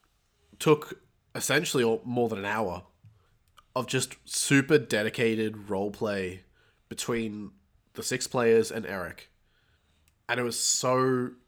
took essentially more than an hour of just super dedicated role play between the six players and Eric. And it was so